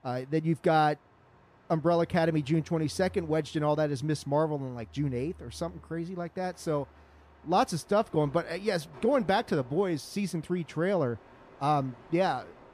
uh, Then you've got. Umbrella Academy June twenty second wedged in all that is Miss Marvel in like June eighth or something crazy like that. So, lots of stuff going. But yes, going back to the boys season three trailer. Um, yeah,